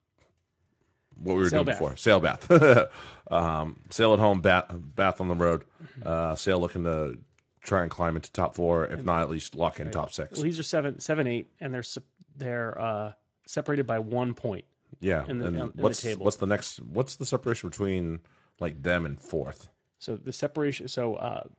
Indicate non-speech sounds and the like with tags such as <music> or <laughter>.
what we were sail doing bath. before sail bath <laughs> um, sail at home bat, bath on the road uh, sail looking to try and climb into top four if and, not at least lock in right. top six well these are seven, seven eight and they're, su- they're uh, separated by one point yeah in the, and on, what's, the table. what's the next what's the separation between like them and fourth so the separation so